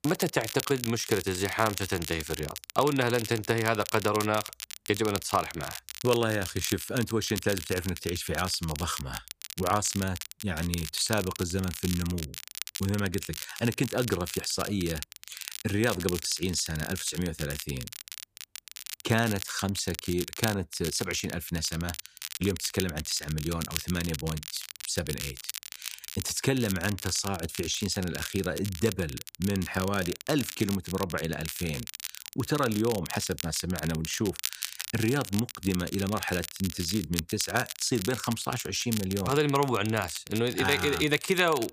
متى تعتقد مشكله الزحام ستنتهي في الرياض او انها لن تنتهي هذا قدرنا يجب ان نتصالح معه والله يا اخي شوف انت وش انت لازم تعرف انك تعيش في عاصمه ضخمه وعاصمه يعني تسابق الزمن في النمو وزي ما قلت لك انا كنت اقرا في احصائيه الرياض قبل 90 سنه 1930 كانت 5 كيلو كانت 27 الف نسمه اليوم تتكلم عن 9 مليون او 8.78 انت تتكلم عن تصاعد في 20 سنه الاخيره الدبل من حوالي 1000 كيلو مربع الى 2000 وترى اليوم حسب ما سمعنا ونشوف الرياض مقدمة إلى مرحلة تزيد من تسعة تصير بين 15 و 20 مليون هذا اللي مروع الناس إنه إذا, آه. إذا كذا